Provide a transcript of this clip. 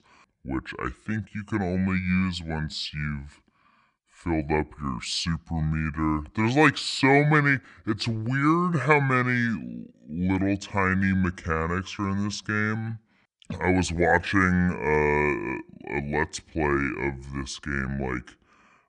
which I think you can only use once you've filled up your super meter. There's like so many, it's weird how many little tiny mechanics are in this game. I was watching a, a Let's Play of this game, like,